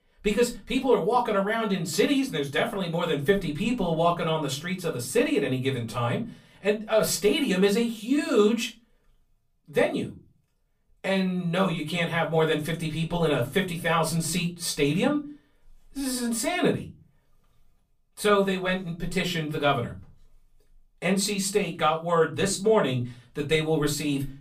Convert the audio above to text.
because people are walking around in cities and there's definitely more than 50 people walking on the streets of a city at any given time. And a stadium is a huge venue. And no, you can't have more than 50 people in a 50,000 seat stadium. This is insanity. So they went and petitioned the governor. NC State got word this morning that they will receive.